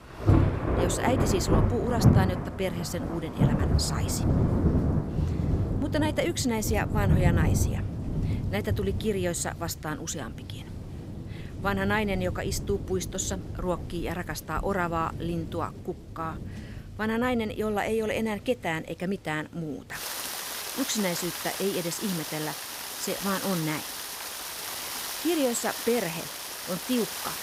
Jos äiti siis luopuu urastaan, jotta perhe sen uuden elämän saisi. Mutta näitä yksinäisiä vanhoja naisia, näitä tuli kirjoissa vastaan useampikin. Vanha nainen, joka istuu puistossa, ruokkii ja rakastaa oravaa lintua, kukkaa. Vanha nainen, jolla ei ole enää ketään eikä mitään muuta. Yksinäisyyttä ei edes ihmetellä, se vaan on näin. Kirjoissa perhe on tiukka